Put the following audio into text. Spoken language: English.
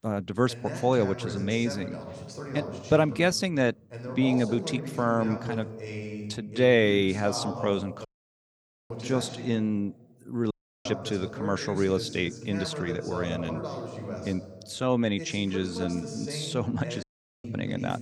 a diverse portfolio which is amazing and but i'm guessing that being a boutique firm kind of today has some pros and cons just in Relationship to the commercial real estate industry that we're in, and in so many changes, and, and so much is happening in that.